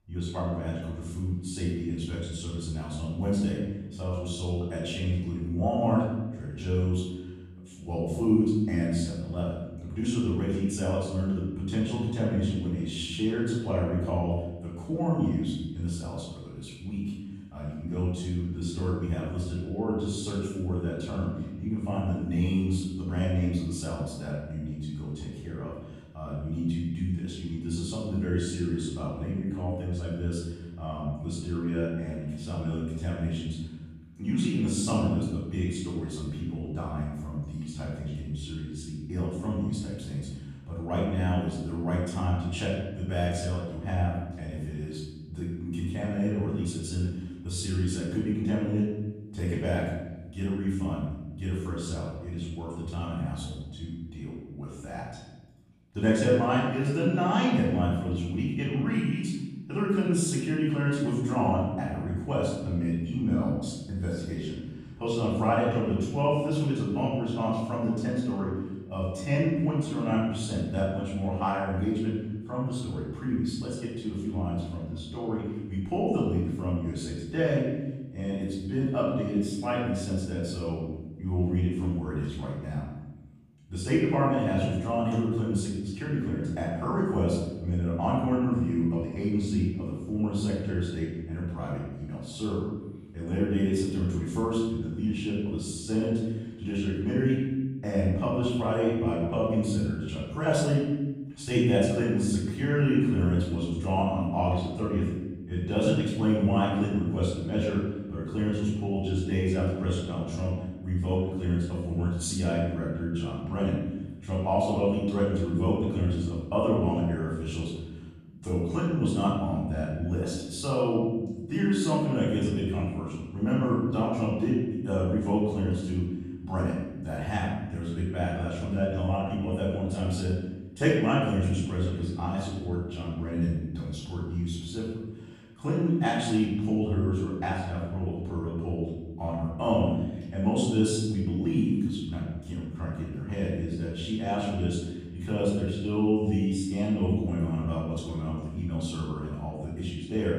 the u.s department of agriculture food safety and inspection service announced on wednesday salads were sold at chains including walmart trader joe's whole foods and 7-eleven the producers of the ready-to-eat salads learned of the potential contamination when a shared supplier recalled the corn used in the salads earlier this week uh, you can go to the story we have listed or just search for that term and you can find the names the brand names of the salads that you need to go take care of uh, you need to do this you need this is something they're very serious about when they recall things like this um, listeria and salmonella contaminations usually in the summer there's the big stories on people dying from these type things getting seriously ill from these types things but right now is the right time to check the bag salad you have and if it is Contaminated, or at least it's in the series that could be contaminated. Take it back, get a refund, get a fresh salad. It is worth the time and hassle to deal with that. The next headline is the nine headline for this week. It reads: Hillary Clinton's security clearance withdrawn at her request amid email investigation. Posted on Friday, October the twelfth. This one gets a bumper response from the ten story of ten point zero nine percent. That much more higher engagement from the story previous. Let's get to a few lines from the story. We pulled the link from USA Today and it's been updated slightly since that, so you will read it from where it is right now. The State Department has withdrawn Hillary Clinton's security clearance at her request amid an ongoing review of the agency of the former Secretary of State and her private email server. A letter dated September 21st in the leadership of the Senate Judiciary Committee and published Friday by Republican Senator Chuck Grassley State that's Clinton's security clearance was withdrawn on August the 30th. It doesn't explain why Clinton requested the measure, but her clearance was pulled just days after President Donald Trump revoked the clearance of former CIA director John Brennan. Trump also publicly threatened to revoke the clearances of other Obama-era officials, though Clinton was not on that list. So there's something that gets a bit controversial. Remember, Donald Trump did uh, revoke clearance to Brennan. That happened. There was a big backlash from that, and a lot of people at that point in time said. Take my clearance, Mr. President, because I support John Brennan and don't support you specifically. Clinton actually polled hers or asked to have her polled on her own. And most of this, we believe, because you can't, can't get in her head, is that she asked for this because there's still the scandal going on about what's going on with the email server and all the issues there.